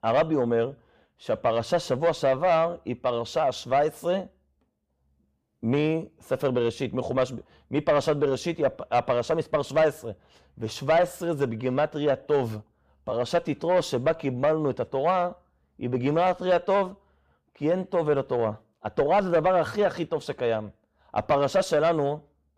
הרבי אומר שהפרשה שבוע שעבר היא פרשה השבע עשרה מספר בראשית, מחומש, מפרשת בראשית היא הפרשה מספר 17. ו17 זה בגימטריית טוב. פרשת יתרו שבה קיבלנו את התורה היא בגימטריית טוב. כי אין טוב אל התורה. התורה זה הדבר הכי הכי טוב שקיים. הפרשה שלנו